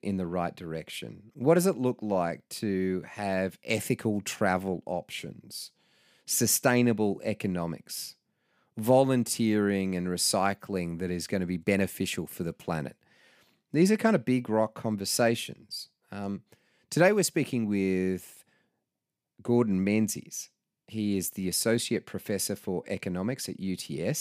in the right direction? What does it look like to have ethical travel options, sustainable economics, volunteering, and recycling that is going to be beneficial for the planet? These are kind of big rock conversations. Um today we're speaking with Gordon Menzies. He is the associate professor for economics at